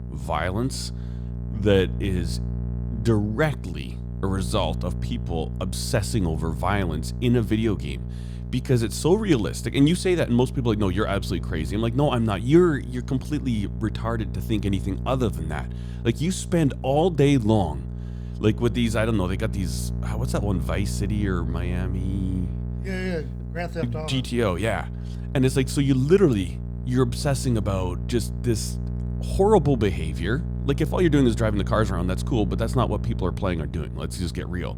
violence that is directly a result of people obsessing over violence in a video game because it's so realistic. And you say that and most people are like no, you're absolutely crazy. I'm like no, I'm not. You're you're completely retarded to think anything other than that. Like you spend all day long like with these I don't know they got these oh, what's that one Vice City or Miami? Yeah, yeah, Grand Theft Auto, GTO, yeah. And it's like so you literally you're obsessing about just this horrible behavior. Like if all you're doing is driving the cars around, that's cool, but that's not what people are playing or doing. Let's just get real.